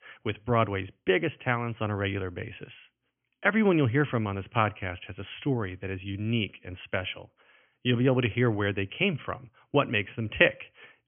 with Broadway's biggest talents on a regular basis everyone you'll hear from on this podcast has a story that is unique and special you'll be able to hear where they came from what makes them tick